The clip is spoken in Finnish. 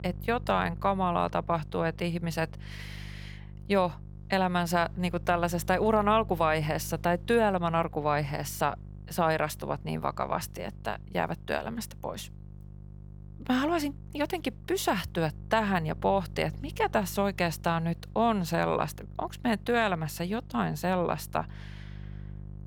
jotain kamalaa tapahtuu, että ihmiset jo elämänsä niin kuin tällaisessa tai uran alkuvaiheessa tai työelämän alkuvaiheessa sairastuvat niin vakavasti, että jäävät työelämästä pois. Mä haluaisin jotenkin pysähtyä tähän ja pohtia, että mikä tässä oikeastaan nyt on sellaista. Onko meidän työelämässä jotain sellaista,